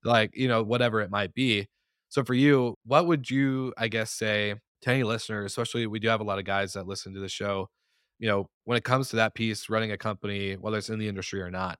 like you know whatever it might be so for you what would you i guess say to any listener, especially we do have a lot of guys that listen to the show, you know, when it comes to that piece running a company, whether it's in the industry or not,